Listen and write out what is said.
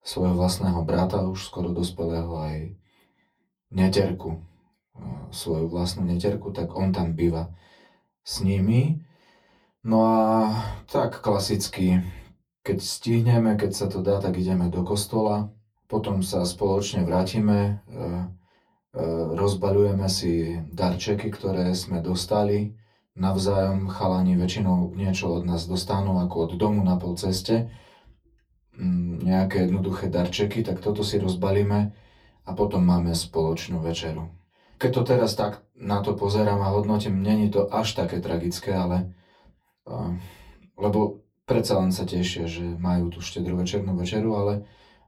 svojho vlastného brata, už skoro dospelého aj neterku, um, svoju vlastnú neterku, tak on tam býva s nimi. No a tak klasicky, keď stihneme, keď sa to dá, tak ideme do kostola, potom sa spoločne vrátime, e, e, rozbaľujeme si darčeky, ktoré sme dostali, navzájom chalani väčšinou niečo od nás dostanú ako od domu na pol ceste, nejaké jednoduché darčeky, tak toto si rozbalíme a potom máme spoločnú večeru. Keď to teraz tak na to pozerám a hodnotím, není to až také tragické, ale lebo predsa len sa tešia že majú tú večernu večeru ale